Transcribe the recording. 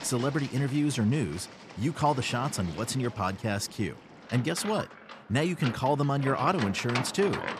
celebrity interviews or news, you call the shots on what's in your podcast queue. And guess what? Now you can call them on your auto insurance too